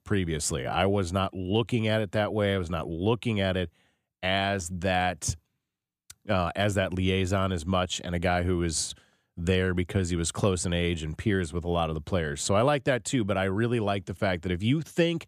previously i was not looking at it that way i was not looking at it as that uh, as that liaison as much and a guy who was there because he was close in age and peers with a lot of the players so i like that too but i really like the fact that if you think